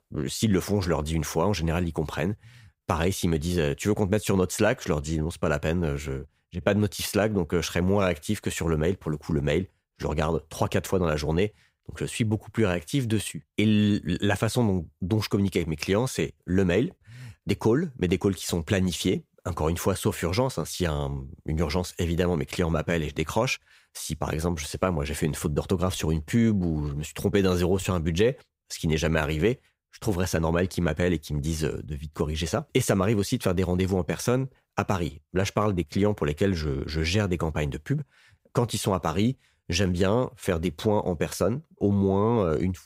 s'ils le font, je leur dis une fois. En général, ils comprennent. Pareil, s'ils me disent, tu veux qu'on te mette sur notre Slack? Je leur dis, non, c'est pas la peine. Je, j'ai pas de notif Slack, donc je serai moins réactif que sur le mail. Pour le coup, le mail, je regarde trois, quatre fois dans la journée. Donc je suis beaucoup plus réactif dessus. Et l- la façon dont, dont, je communique avec mes clients, c'est le mail, des calls, mais des calls qui sont planifiés. Encore une fois, sauf urgence. Hein, s'il y a un, une urgence, évidemment, mes clients m'appellent et je décroche. Si par exemple, je sais pas, moi, j'ai fait une faute d'orthographe sur une pub ou je me suis trompé d'un zéro sur un budget, ce qui n'est jamais arrivé. Je trouverais ça normal qu'ils m'appellent et qu'ils me disent de vite corriger ça. Et ça m'arrive aussi de faire des rendez-vous en personne à Paris. Là, je parle des clients pour lesquels je, je gère des campagnes de pub. Quand ils sont à Paris, j'aime bien faire des points en personne, au moins une